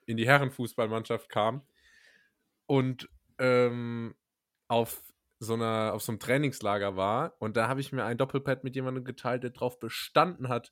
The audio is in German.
in die Herrenfußballmannschaft kam und ähm, auf, so einer, auf so einem Trainingslager war, und da habe ich mir ein Doppelpad mit jemandem geteilt, der darauf bestanden hat,